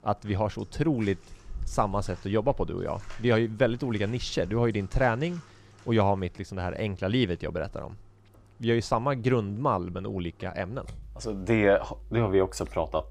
Att vi har så otroligt samma sätt att jobba på du och jag. Vi har ju väldigt olika nischer. Du har ju din träning och jag har mitt, liksom, det här enkla livet jag berättar om. Vi har ju samma grundmall men olika ämnen. Alltså det, det har vi också pratat